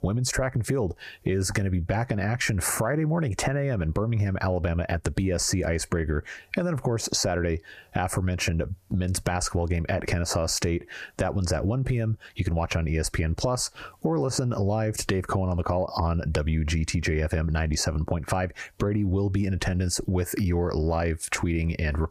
women's track and field is going to be back in action Friday morning, 10 a.m. in Birmingham, Alabama at the BSC Icebreaker. And then of course Saturday, aforementioned men's basketball game at Kennesaw State. That one's at 1 p.m. You can watch on ESPN Plus or listen live to Dave Cohen on the call on WGTJFM 97.5. Brady will be in attendance with your live tweeting and